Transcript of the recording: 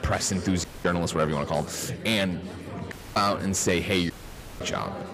press enthusiast, journalist, whatever you want to call them, and go out and say, Hey, you're great job,